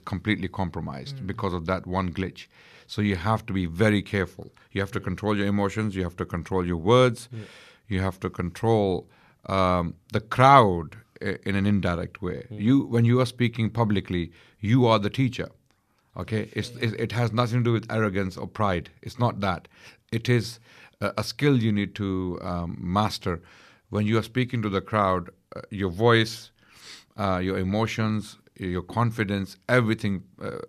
completely compromised mm-hmm. because of that one glitch so you have to be very careful you have to control your emotions you have to control your words yeah. you have to control um, the crowd in an indirect way yeah. you when you are speaking publicly you are the teacher Okay, it's, it has nothing to do with arrogance or pride. It's not that. It is a skill you need to um, master when you are speaking to the crowd. Uh, your voice, uh, your emotions, your confidence everything